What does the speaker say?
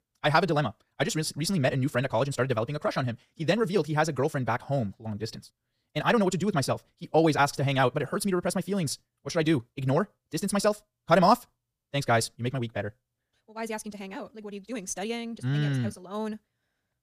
I have a dilemma. I just re- recently met a new friend at college and started developing a crush on him. He then revealed he has a girlfriend back home long distance. And I don't know what to do with myself. He always asks to hang out, but it hurts me to repress my feelings. What should I do? Ignore? Distance myself? Cut him off? Thanks, guys. You make my week better why is he asking to hang out like what are you doing studying just hanging out mm. his house alone